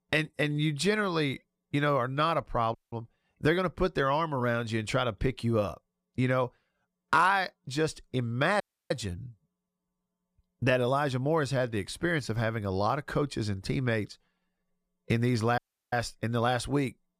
and, and you generally, you know, are not a problem, they're gonna put their arm around you and try to pick you up. You know, I just imagine that Elijah Moore has had the experience of having a lot of coaches and teammates in these last in the last week